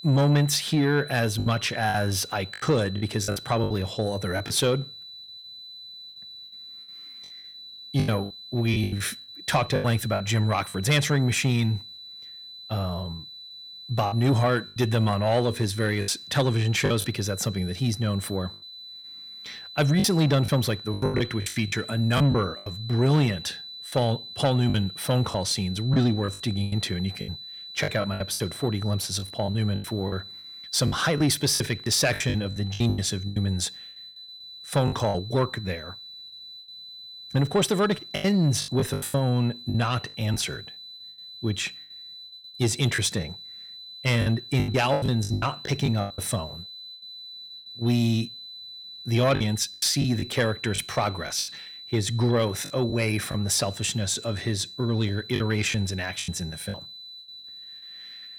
Moments here as much as I could because that's probably a whole other episode. You know, we've talked at length about Jim Rockford's Answering Machine. Um, Bob Newhart did them on all of his various television shows because that's something that he's known for. I've recently done films like The Verdict, which feature a number of brilliant fall, Paul Newman phone call scenes, really worth digging into, and you can. Check out my episode 40 Glimpses of Paul Newman for some highly specific dissection of the genius of Newman's phone call work there. And of course, the verdict ends with a phone not answered, which is interesting. And in Galvin's not picking up the phone, we, the audience, see the character's progress, his growth away from the selfishness of his earlier iterations and actions in the film